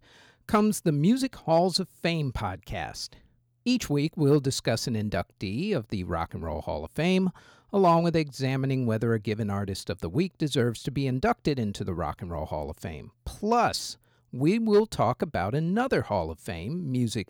comes the Music Halls of Fame Podcast. Each week, we'll discuss an inductee of the Rock and Roll Hall of Fame, along with examining whether a given artist of the week deserves to be inducted into the Rock and Roll Hall of Fame. Plus, we will talk about another Hall of Fame, Music